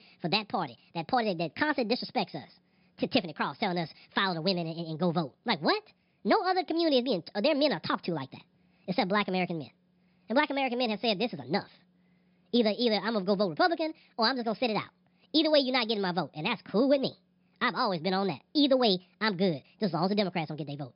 for that party that party that, that constantly disrespects us to tiffany cross telling us follow the women and, and, and go vote like what no other community is being, or their men are talked to like that. Except black American men and black American men have said, this is enough. Either, either I'm going to go vote Republican or I'm just going to sit it out. Either way, you're not getting my vote. And that's cool with me. I've always been on that. Either way, I'm good. Just as long as the Democrats don't get their vote.